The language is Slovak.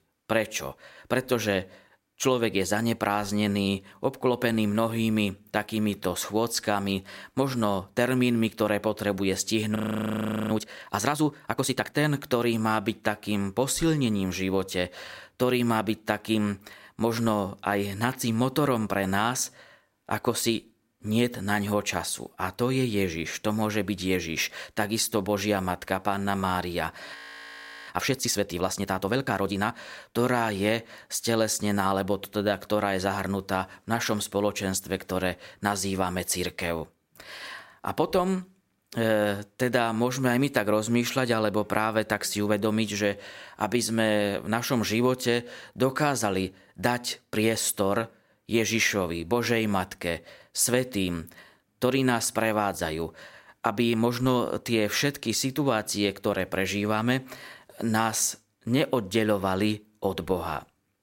Prečo? Pretože človek je zanepráznený, obklopený mnohými takýmito schôckami, možno termínmi, ktoré potrebuje stihnúť. A zrazu, ako si tak ten, ktorý má byť takým posilnením v živote, ktorý má byť takým možno aj hnacím motorom pre nás, ako si... Niet na ňoho času. A to je Ježiš, to môže byť Ježiš, takisto Božia Matka, Panna Mária a všetci svätí, vlastne táto veľká rodina, ktorá je stelesnená, alebo teda ktorá je zahrnutá v našom spoločenstve, ktoré nazývame církev. A potom e, teda môžeme aj my tak rozmýšľať, alebo práve tak si uvedomiť, že aby sme v našom živote dokázali dať priestor, Ježišovi, Božej Matke, Svetým, ktorí nás prevádzajú, aby možno tie všetky situácie, ktoré prežívame, nás neoddeľovali od Boha.